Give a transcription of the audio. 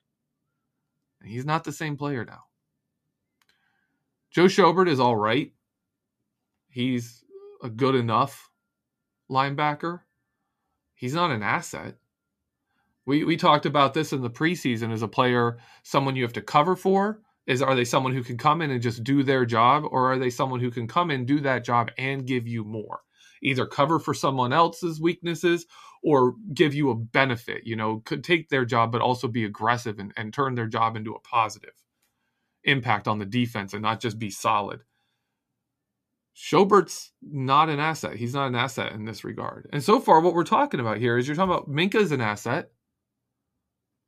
and he's not the same player now. Joe Shobert is all right. He's a good enough linebacker. He's not an asset. We, we talked about this in the preseason as a player someone you have to cover for is are they someone who can come in and just do their job or are they someone who can come in do that job and give you more either cover for someone else's weaknesses or give you a benefit you know could take their job but also be aggressive and, and turn their job into a positive impact on the defense and not just be solid schobert's not an asset he's not an asset in this regard and so far what we're talking about here is you're talking about minka an asset